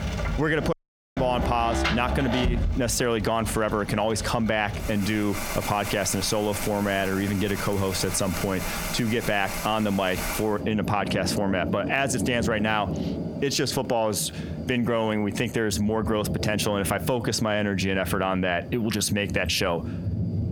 we're going to put talking ball on pause. Not going to be necessarily gone forever. It can always come back and do a podcast in a solo format or even get a co-host at some point to get back on the mic for in a podcast format. But as it stands right now, it's just football has been growing. We think there's more growth potential and if I focus my energy and effort on that, it will just make that show